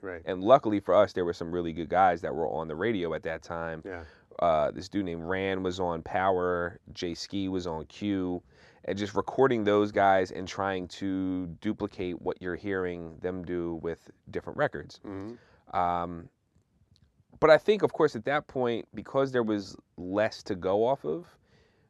and luckily for us, there were some really good guys that were on the radio at that time. Yeah, uh, this dude named Ran was on Power. Jay Ski was on Q, and just recording those guys and trying to duplicate what you're hearing them do with different records. Mm-hmm. Um, but I think of course, at that point, because there was less to go off of,